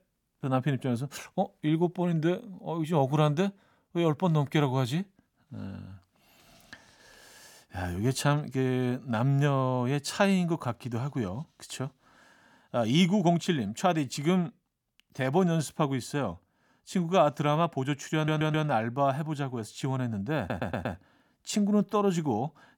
남편 입장에서, 어, 일곱 번인데, 어, 요즘 억울한데, 왜열번 넘게라고 하지? 네. 야, 요게 참, 그, 남녀의 차이인 것 같기도 하고요. 그쵸? 렇 아, 2907님, 차대 지금 대본 연습하고 있어요. 친구가 드라마 보조 출연 알바 해 보자고 해서 지원했는데 친구는 떨어지고